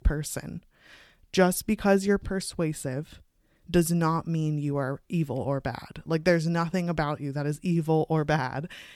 person just because you're persuasive does not mean you are evil or bad. Like, there's nothing about you that is evil or bad.